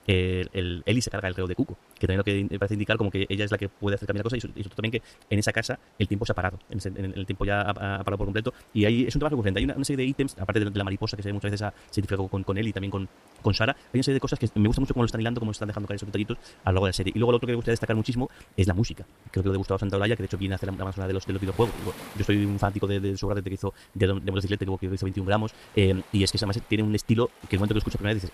el, el, Ellie se carga el reloj de Cuco, que también lo que in, eh, parece indicar como que ella es la que puede hacer cambiar la cosa. Y sobre y todo también que en esa casa el tiempo se ha parado. En, ese, en, en el tiempo ya ha, ha, ha parado por completo. Y ahí es un tema recurrente. Hay una, una serie de ítems, aparte de, de la mariposa que se ve muchas veces ha, se identifica con, con Ellie y también con. Con Sara hay una serie de cosas que me gusta mucho cómo lo están hilando, cómo lo están dejando caer esos detallitos a lo largo de la serie. Y luego lo otro que me gustaría destacar muchísimo es la música. Creo que lo de Gustavo Santa Olaya, que de hecho viene a hacer la sonora de los, de los videojuegos. Yo estoy un fanático de, de, de su obra desde que hizo de, de motocicleta y luego que hizo 21 gramos. Eh, y es que además tiene un estilo que el momento que lo escucha primera vez dices